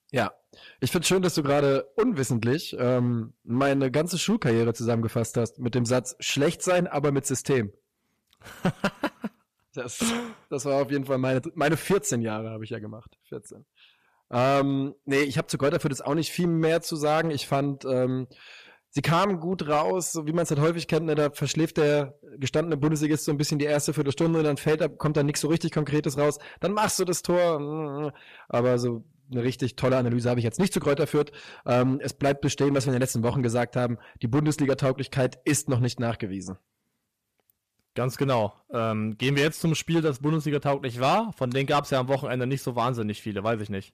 Ja, ich finde schön, dass du gerade unwissentlich ähm, meine ganze Schulkarriere zusammengefasst hast mit dem Satz "schlecht sein, aber mit System". das, das war auf jeden Fall meine meine 14 Jahre habe ich ja gemacht. 14. Ähm, nee, ich habe zu Gold dafür, das auch nicht viel mehr zu sagen. Ich fand ähm, Sie kamen gut raus, so wie man es halt häufig kennt. Ne, da verschläft der gestandene Bundesligist so ein bisschen die erste Viertelstunde und dann fällt, da kommt dann nichts so richtig Konkretes raus. Dann machst du das Tor. Aber so eine richtig tolle Analyse habe ich jetzt nicht zu Kräuter führt. Ähm, es bleibt bestehen, was wir in den letzten Wochen gesagt haben: Die Bundesliga-Tauglichkeit ist noch nicht nachgewiesen. Ganz genau. Ähm, gehen wir jetzt zum Spiel, das Bundesliga-Tauglich war. Von denen gab es ja am Wochenende nicht so wahnsinnig viele, weiß ich nicht.